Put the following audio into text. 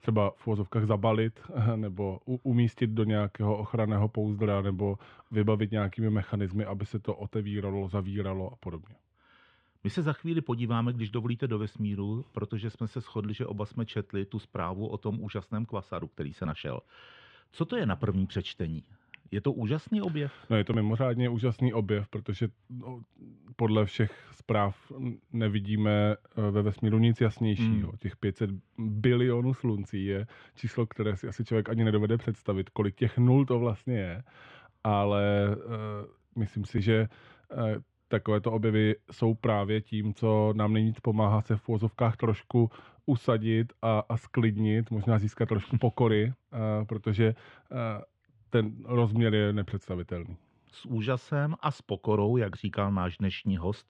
třeba v vozovkách zabalit, nebo umístit do nějakého ochranného pouzdra nebo vybavit nějakými mechanizmy, aby se to otevíralo, zavíralo a podobně. My se za chvíli podíváme, když dovolíte do vesmíru, protože jsme se shodli, že oba jsme četli tu zprávu o tom úžasném kvasaru, který se našel. Co to je na první přečtení? Je to úžasný objev? No, je to mimořádně úžasný objev, protože no, podle všech zpráv nevidíme ve vesmíru nic jasnějšího. Mm. Těch 500 bilionů sluncí je číslo, které si asi člověk ani nedovede představit, kolik těch nul to vlastně je. Ale uh, myslím si, že uh, takovéto objevy jsou právě tím, co nám nyní pomáhá se v uvozovkách trošku usadit a, a sklidnit, možná získat trošku pokory, uh, protože. Uh, ten rozměr je nepředstavitelný. S úžasem a s pokorou, jak říkal náš dnešní host,